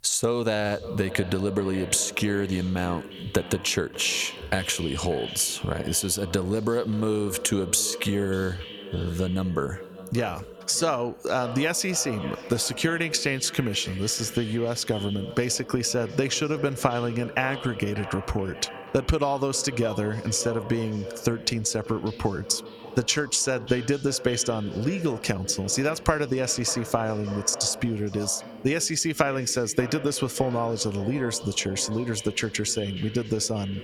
So that they could deliberately obscure the amount that the church actually holds right this is a deliberate move to obscure the number yeah so uh, the sec the security exchange commission this is the us government basically said they should have been filing an aggregated report that put all those together instead of being 13 separate reports the church said they did this based on legal counsel see that's part of the sec filing that's disputed is the SEC filing says they did this with full knowledge of the leaders of the church. The leaders of the church are saying we did this on